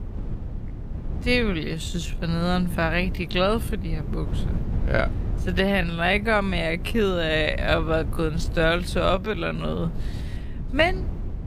Det vil jeg synes, for, nederen, for jeg er rigtig glad for de her bukser. Ja. Så det handler ikke om, at jeg er ked af at være gået en størrelse op eller noget. Men